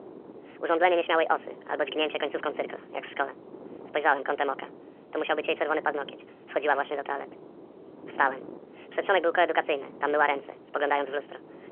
urządzenie nieśmiałej osy albo dźgnięcie końcówką cyrkla, jak w szkole. Spojrzałem kątem oka. To musiał być jej czerwony paznokieć wchodziła właśnie do toalety. Wstałem. Przedsionek był koedukacyjny, tam myła ręce, spoglądając w lustro.